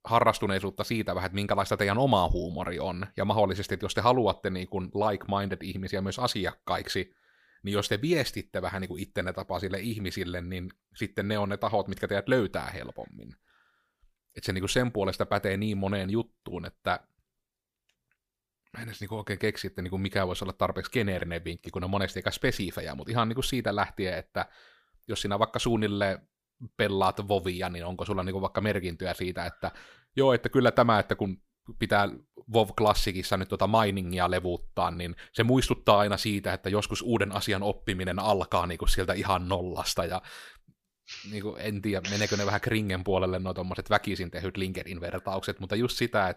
harrastuneisuutta siitä vähän, että minkälaista teidän omaa huumori on. Ja mahdollisesti, että jos te haluatte niin like-minded ihmisiä myös asiakkaiksi, niin jos te viestitte vähän niin kuin tapaa sille ihmisille, niin sitten ne on ne tahot, mitkä teidät löytää helpommin. Että se niin kuin sen puolesta pätee niin moneen juttuun, että. Mä en edes niin kuin oikein keksi, että niin kuin mikä voisi olla tarpeeksi geneerinen vinkki, kun ne on monesti eikä spesifejä, mutta ihan niin kuin siitä lähtien, että jos sinä vaikka suunnille pelaat vovia, niin onko sulla niin kuin vaikka merkintöjä siitä, että joo, että kyllä tämä, että kun pitää WoW-klassikissa nyt tuota miningia levuuttaa, niin se muistuttaa aina siitä, että joskus uuden asian oppiminen alkaa niin kuin sieltä ihan nollasta, ja niin kuin en tiedä, menekö ne vähän kringen puolelle, nuo tuommoiset väkisin tehyt LinkedIn-vertaukset, mutta just sitä,